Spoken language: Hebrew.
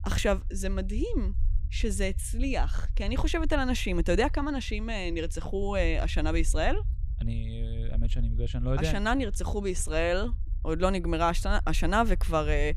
עכשיו, זה מדהים שזה הצליח, כי אני חושבת על אנשים. אתה יודע כמה אנשים uh, נרצחו uh, השנה בישראל? אני, האמת שאני מבין שאני לא יודע. השנה נרצחו בישראל, עוד לא נגמרה השנה, השנה וכבר,